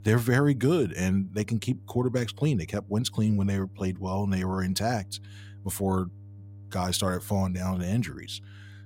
They're very good, and they can keep quarterbacks clean. They kept wins clean when they were played well, and they were intact before guys started falling down to injuries.